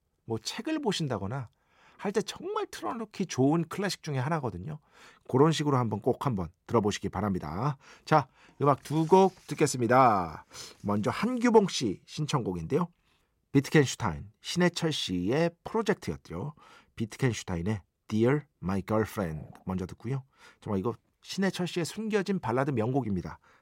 뭐, 책을 보신다거나, 할때 정말 틀어놓기 좋은 클래식 중에 하나거든요. 그런 식으로 한번꼭한번 한번 들어보시기 바랍니다. 자, 음악 두곡 듣겠습니다. 먼저, 한규봉 씨 신청곡인데요. 비트켄슈타인 신해철 씨의 프로젝트였죠. 비트켄슈타인의 Dear My Girlfriend 먼저 듣고요. 정말 이거 신해철 씨의 숨겨진 발라드 명곡입니다.